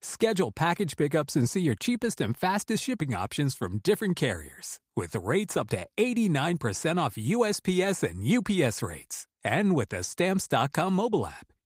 Schedule package pickups and see your cheapest and fastest shipping options from different carriers. With rates up to 89% off USPS and UPS rates. And with the Stamps.com mobile app,